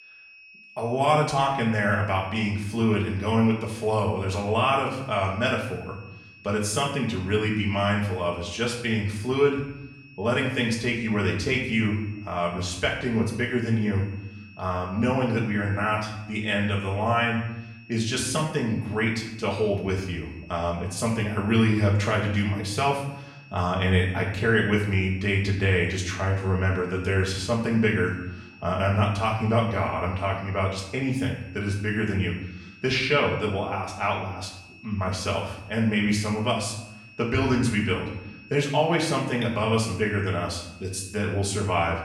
A lot of talk in there about being fluid and going with the flow. There's a lot of uh, metaphor, but it's something to really be mindful of: is just being fluid, letting things take you where they take you, uh, respecting what's bigger than you. Um, knowing that we are not the end of the line is just something great to hold with you. Um, it's something I really have tried to do myself. Uh, and it, I carry it with me day to day, just trying to remember that there's something bigger. Uh, I'm not talking about God, I'm talking about just anything that is bigger than you. This show that will ask outlast myself, and maybe some of us, the buildings we build, there's always something above us and bigger than us that's that will survive.